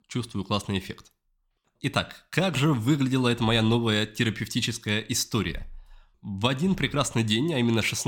чувствую классный эффект. Итак, как же выглядела эта моя новая терапевтическая история? В один прекрасный день, а именно